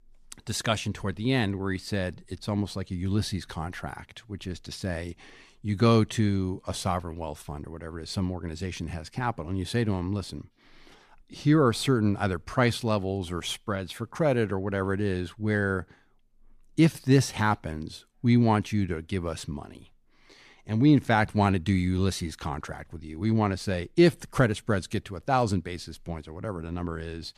discussion toward the end where he said it's almost like a Ulysses contract, which is to say, you go to a sovereign wealth fund or whatever it is, some organization has capital, and you say to them, listen, here are certain either price levels or spreads for credit or whatever it is, where if this happens, we want you to give us money. And we, in fact, want to do Ulysses' contract with you. We want to say, if the credit spreads get to 1,000 basis points or whatever the number is,